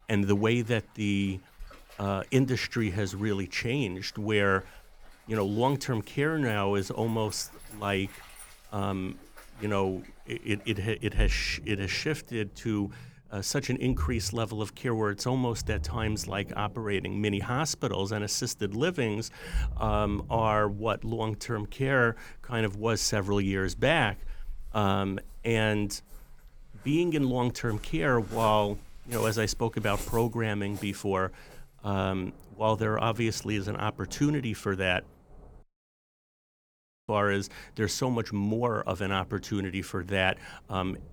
and the way that the uh, industry has really changed, where you know long-term care now is almost like um, you know it it it has it has shifted to. Uh, such an increased level of care, where it's almost at times like operating mini hospitals and assisted livings, um, are what long-term care kind of was several years back. Um, and being in long-term care, while you know, as I spoke about programming before, um, while there obviously is an opportunity for that, far is there's so much more of an opportunity for that um,